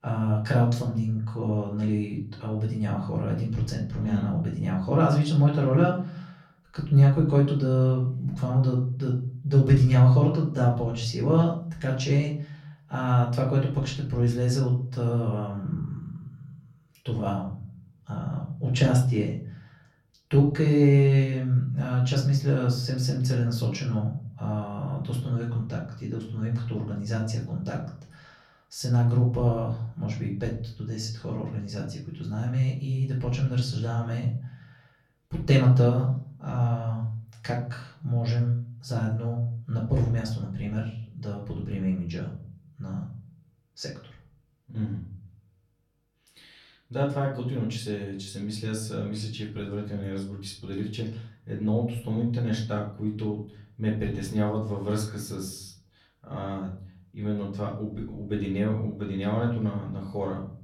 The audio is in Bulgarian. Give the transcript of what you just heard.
а, краудфандинг, а, нали обединява хора, 1% процент промяна обединява хора. Аз виждам моята роля, като някой, който да буквално да, да, да обединява хората, да дава повече сила, така че а, това, което пък ще произлезе от а, това а, участие. Тук е, аз мисля съвсем целенасочено а, да установя контакт и да установим като организация контакт с една група, може би 5 до 10 хора, организация, които знаеме, и да почнем да разсъждаваме по темата а, как можем заедно, на първо място, например, да подобрим имиджа на сектора. Mm-hmm. Да, това е готино, че се, че се мисля. Аз мисля, че в предварителния разговор ти споделих, че едно от основните неща, които ме притесняват във връзка с а, именно това, об, обединя, обединяването на, на хора.